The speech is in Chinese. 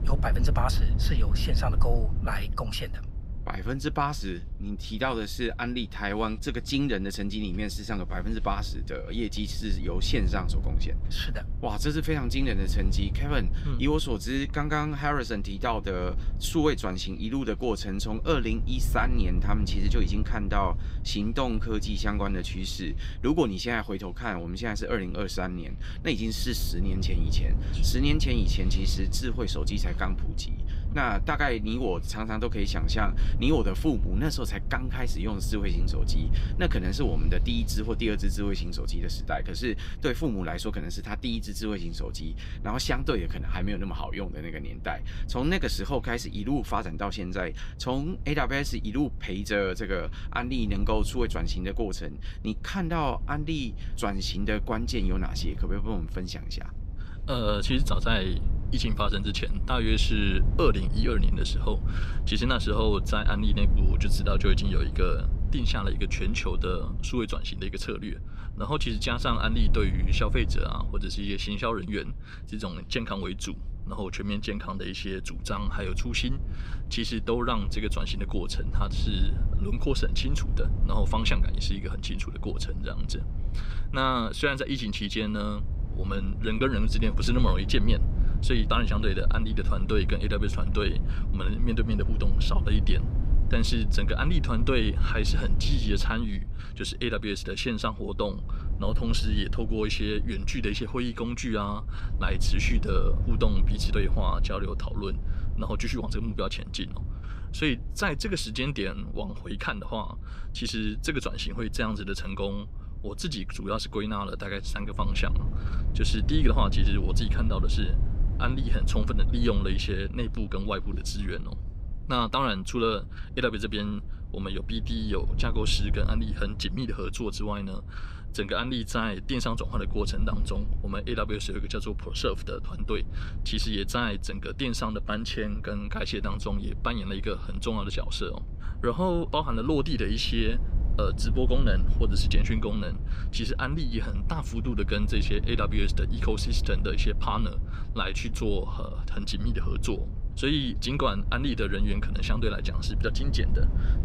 有百分之八十是由线上的购物来贡献的。百分之八十，你提到的是安利台湾这个惊人的成绩里面，事实上有百分之八十的业绩是由线上所贡献。是的，哇，这是非常惊人的成绩。Kevin，、嗯、以我所知，刚刚 Harrison 提到的数位转型一路的过程，从二零一三年，他们其实就已经看到行动科技相关的趋势。如果你现在回头看，我们现在是二零二三年，那已经是十年前以前。十年前以前，其实智慧手机才刚普及。那大概你我常常都可以想象。你我的父母那时候才刚开始用智慧型手机，那可能是我们的第一支或第二支智慧型手机的时代。可是对父母来说，可能是他第一支智慧型手机，然后相对的可能还没有那么好用的那个年代。从那个时候开始一路发展到现在，从 AWS 一路陪着这个安利能够出位转型的过程，你看到安利转型的关键有哪些？可不可以跟我们分享一下？呃，其实早在。疫情发生之前，大约是二零一二年的时候，其实那时候在安利内部我就知道就已经有一个定下了一个全球的数位转型的一个策略。然后，其实加上安利对于消费者啊或者是一些行销人员这种健康为主，然后全面健康的一些主张还有初心，其实都让这个转型的过程它是轮廓是很清楚的，然后方向感也是一个很清楚的过程这样子。那虽然在疫情期间呢，我们人跟人之间不是那么容易见面。所以当然，相对的，安利的团队跟 AWS 团队，我们面对面的互动少了一点，但是整个安利团队还是很积极的参与，就是 AWS 的线上活动，然后同时也透过一些远距的一些会议工具啊，来持续的互动、彼此对话、交流、讨论，然后继续往这个目标前进哦。所以在这个时间点往回看的话，其实这个转型会这样子的成功，我自己主要是归纳了大概三个方向就是第一个的话，其实我自己看到的是。安利很充分的利用了一些内部跟外部的资源哦。那当然，除了 A W 这边，我们有 B D 有架构师跟安利很紧密的合作之外呢，整个安利在电商转化的过程当中，我们 A W 是有一个叫做 Preserve 的团队，其实也在整个电商的搬迁跟改写当中也扮演了一个很重要的角色哦。然后包含了落地的一些。呃，直播功能或者是简讯功能，其实安利也很大幅度的跟这些 AWS 的 ecosystem 的一些 partner 来去做呃很紧密的合作。所以，尽管安利的人员可能相对来讲是比较精简的